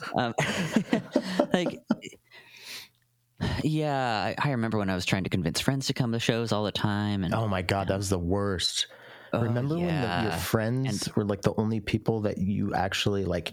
Um, like, yeah. I, I remember when I was trying to convince friends to come to shows all the time. And oh my god, yeah. that was the worst. Oh, remember yeah. when the, your friends and, were like the only people that you actually like